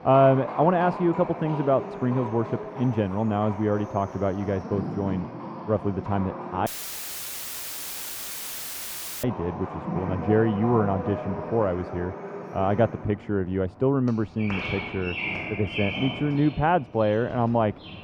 um, I want to ask you a couple things about Spring Hills worship in general. Now, as we already talked about, you guys both joined roughly the time that I did, which is cool. Now, Jerry, you were an audition before I was here. Uh, I got the picture of you. I still remember seeing the picture that they sent Meet your new pads player. And I'm like,